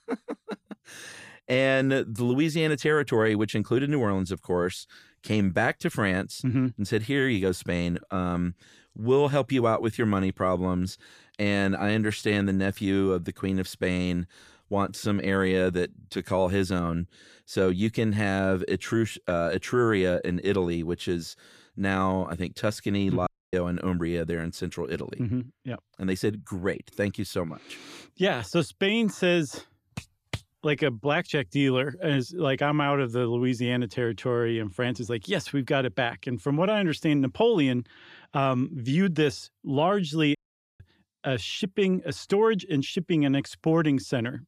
And the Louisiana Territory, which included New Orleans, of course, came back to France mm-hmm. and said, "Here you go, Spain. Um, we'll help you out with your money problems." And I understand the nephew of the Queen of Spain wants some area that to call his own. So you can have Etrus- uh, Etruria in Italy, which is now, I think, Tuscany, mm-hmm. Lazio, and Umbria there in central Italy. Mm-hmm. Yep. and they said, "Great, thank you so much." Yeah, so Spain says. Like a blackjack dealer, as like I'm out of the Louisiana territory, and France is like, yes, we've got it back. And from what I understand, Napoleon um, viewed this largely a shipping, a storage and shipping and exporting center.